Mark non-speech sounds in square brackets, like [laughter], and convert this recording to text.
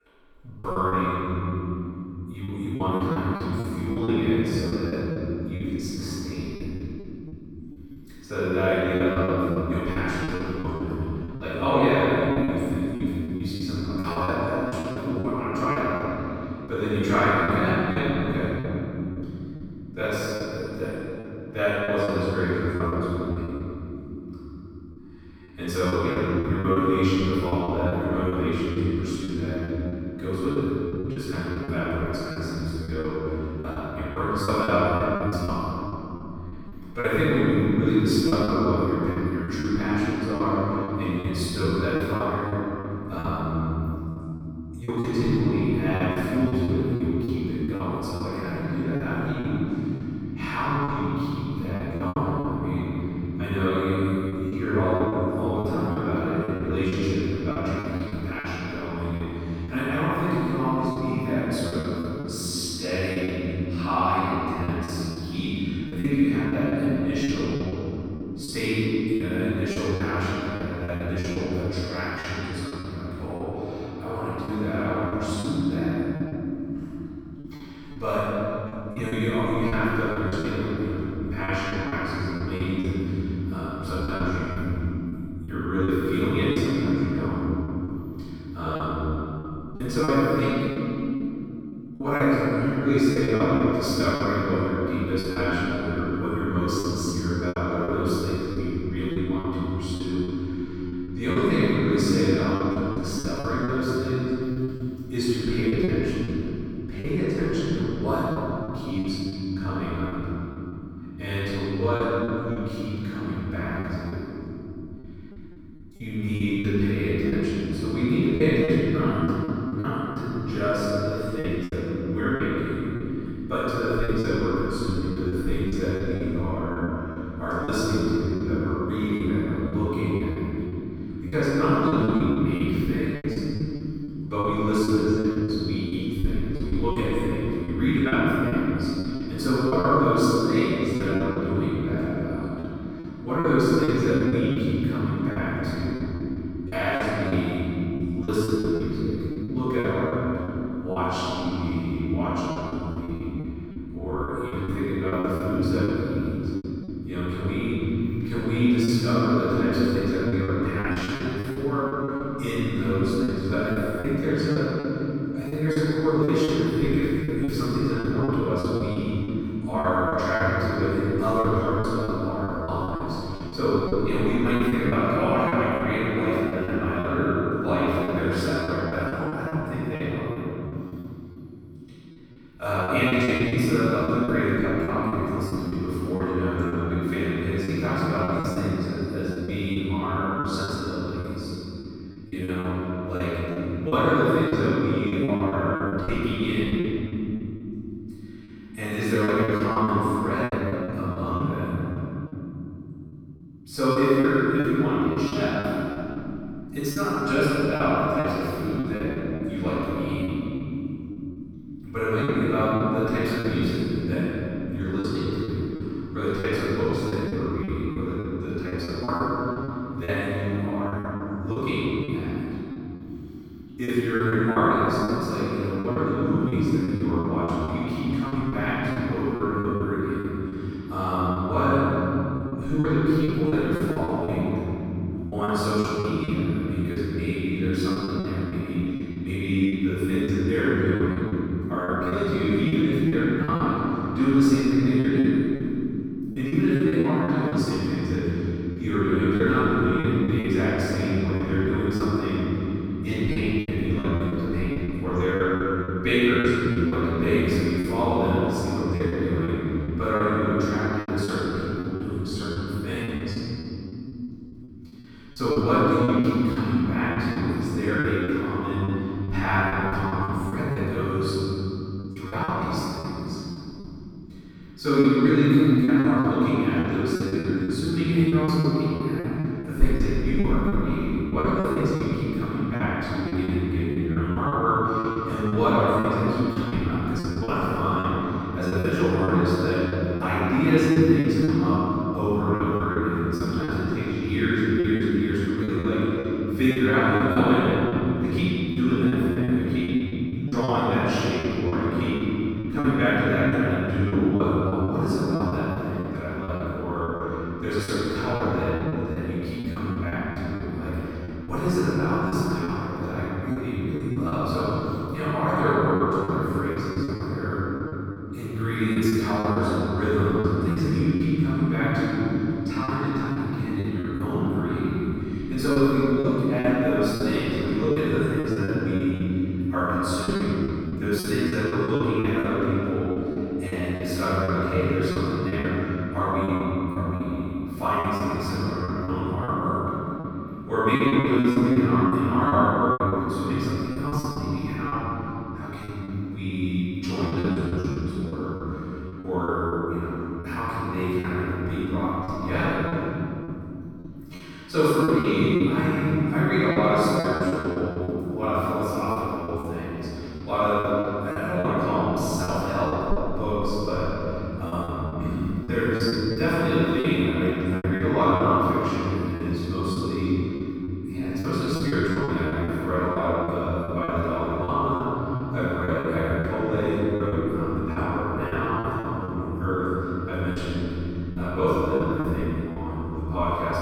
burning you you want to kind of keep fueling it so that you can sustain it so that idea of you know passions of the moment like oh yeah you you think you you see something like oh that that looks really cool i want to try that but then you try it and you're like ah eh, yeah okay that's that, that that wasn't as great as i thought it was going to be and so you know your motivation to follow that your motivation to pursue that goes with it just kind of evaporates kind of seems to go uh, you know burns itself out and it's gone but I think when you really discover what your your true passions are, and you can stoke that fire, um, you'll continually add fuel to it, and you'll keep it going. So, like, how do you do that? How do you, how do you keep that going? I mean, I know you you hear it all all the time about it in relationships and about trying to keep the passion going, and, and I, I don't think it can always be that sort of steady. High intense heat. I think you have that initial state. You know that initial passion, like that, that initial attraction to something. You're like, oh, I want to do that. I want to pursue that. But you know, you you have to understand, like you know, passion waxes and wanes, and um, sometimes you you're really feeling it, and sometimes you don't. Um, and so I think what i can really say about like discovering what your deepest passions what you're what you're most sincere about what are those things that you really want to pursue the only thing i can really say about discovering those things is to pay attention pay attention to what keeps coming up and to what you keep coming back to you need to pay attention so we need to pay attention not to not to just the things that we're making but to the things that we're consuming to the things that we are are listening to that we're reading that we're looking at because not only do we make things but we listen to things we eat things we look at things we read about things and so what are those things that we're doing that about what are those things that we keep coming back to as we listen to music, look at art, watch TV, watch a movie or even thinking about the foods that we eat. You know, can we can we discover the types of things that we are passionate for in those things? Cuz I think there's a I think there's a correlation. I think if if something's important to us, we are attracted to it in other parts of our lives. So you know, we might think about like, oh, I have my creative life, and then I have my other life, and they're separate. But I don't, I don't think they are. Uh, Andy J. Pizza of the Creative Pep Talk. If you've listened to me before, you know that I'm a big fan of his. He talks about these things as as being our sensibilities. You know, like what are the things that we are taking in and is there like a common thread among them so if you're if you want to be a chef it's not just about the types of food that you like to eat but it might be about the types of music that you're listening to or the types of books that you are reading or the the types of art that you are looking at if you're an artist it's like you know what are the movies that you are watching that you keep coming back to over and over again um, what who are the people that you're following on social media i mean because maybe there's something there maybe maybe the things that they're doing are appealing to you even if they're not doing the same thing that you're doing and even if they are doing the same things that you're doing they're not doing it the exact same way they're doing something in paint and you like to paint or they're bakers and you like to bake so you follow them to see what they're doing but are you attracted to certain people doing certain things so what do you keep coming back to is there a common pattern a common thread that goes throughout these things so you really kind of are looking at those things that you're consuming and you're also looking at the things that you are creating what are the things that you keep coming back to again and again in your own artwork and what are things that keep coming up because what i find as a visual artist that ideas and things come up over and over again and sometimes it takes years and years and years to really like figure out like oh wait a minute i keep doing that thing i keep drawing that shape or i keep coming back to that kind of doodle what what, what is about that thing that i like or there's a certain color that that you keep coming back to, and you're like, What is it about this color that I really, really love? So, you know, are there words? Are there phrases? Are there ingredients, colors, and rhythms, and things that you keep coming back to time and time again in your own creating? And so, if we look at those things, if we look at the things that we are consuming, those things that we're looking at other people and discovering, like, hey, there's something there, are we? Are we finding something similar in our own artwork, or maybe we're doing something in our in our artwork and we're consuming something else? And maybe how how can we join those notions, or or you know how can they kind of be brought together? So for me, I I read a lot of spiritual, a lot of philosophical things, a lot of I don't want to call them self help books, but um, [clears throat] there's definitely a vein. I, I read a lot of nonfiction and it is mostly, yeah, it's mostly spiritual. I mean, I, I've read a lot, uh, by the Dalai Lama. I've read Eckhart Tolle who wrote, um, The Power of Now and A Whole New Earth. I've mentioned, uh, both of them, I think on the